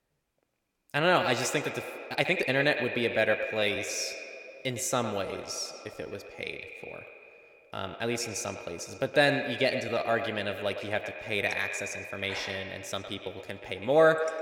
I don't know, I just think that the I think the internet would be a better place in some ways if it was paid for. Um, at least in some places but then you get into the argument of like you have to pay to access information and some people can pay more